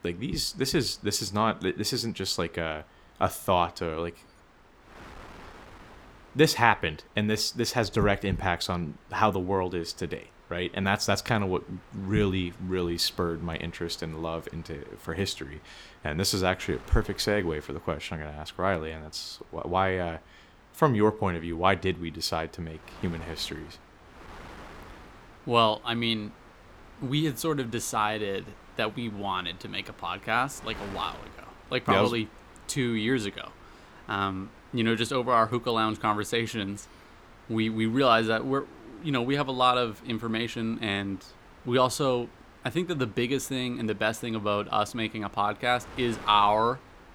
like these this is this is not this isn't just like a a thought or like this happened and this this has direct impacts on how the world is today right and that's that's kind of what really really spurred my interest and love into for history and this is actually a perfect segue for the question i'm going to ask riley and that's why uh from your point of view why did we decide to make human histories well i mean we had sort of decided that we wanted to make a podcast like a while ago, like probably yeah. two years ago. Um, you know, just over our hookah lounge conversations, we we realized that we're you know we have a lot of information and we also I think that the biggest thing and the best thing about us making a podcast is our